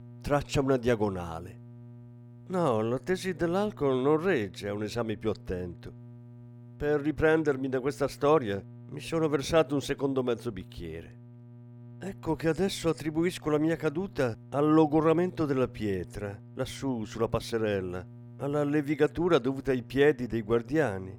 traccia una diagonale. No, la tesi dell'alcol non regge a un esame più attento. Per riprendermi da questa storia mi sono versato un secondo mezzo bicchiere. Ecco che adesso attribuisco la mia caduta all'ogorramento della pietra, lassù sulla passerella, alla levigatura dovuta ai piedi dei guardiani,